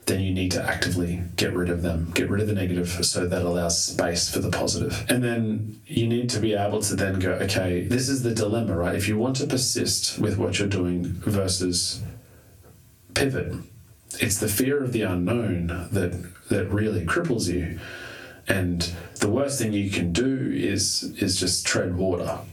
then you need to actively get rid of them. Get rid of the negative, so that it allows space for the positive. And then. You need to be able to then go. Okay, this is the dilemma, right? If you want to persist with what you're doing versus pivot, it's the fear of the unknown that that really cripples you. And the worst thing you can do is is just tread water.